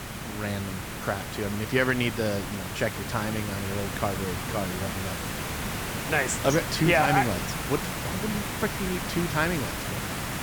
random crap too i mean if you ever need to you know check your timing on your old carbureted car you let me know nice i've got two yeah, timing I, lights what the fuck what do you frick do you need two timing lights for